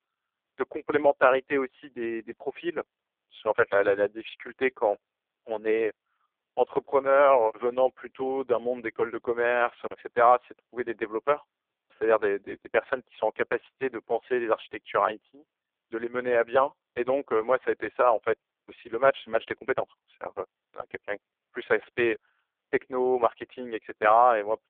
de complémentarité aussi des, des profils. C'est en fait la, la, la difficulté quand on est entrepreneur venant plutôt d'un monde d'école de commerce, etc., c'est trouver des développeurs. C'est-à-dire des, des, des personnes qui sont en capacité de penser les architectures IT, de les mener à bien. Et donc, euh, moi, ça a été ça, en fait, aussi le match, le match des compétences. C'est-à-dire, quelqu'un plus aspect techno, marketing, etc. Et moi,